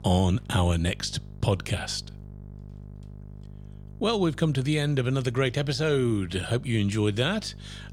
on our next podcast. Well, we've come to the end of another great episode. Hope you enjoyed that.